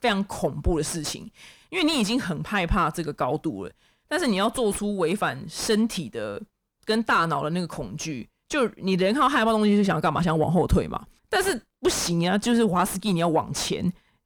常恐怖的事情。因为你已经很害怕这个高度了，但是你要做出违反身体的跟大脑的那个恐惧，就你人靠害怕的东西就想要干嘛？想要往后退嘛？但是不行啊，就是滑 k 基你要往前